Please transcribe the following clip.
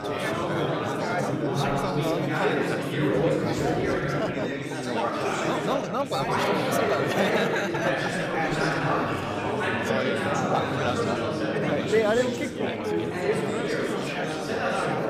そうっすよねなんかもう洋もさんのあの会に対するの乗り込みようっていうか うのめり込みようがななん,かなんか人殺すんかなみたいな 。そういういねバックグラウンドがあったとということで、はい、であれを結構忠実に、はいえっと、あの